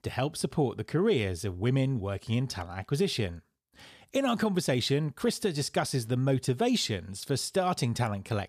to help support the careers of women working in talent acquisition. In our conversation, Krista discusses the motivations for starting Talent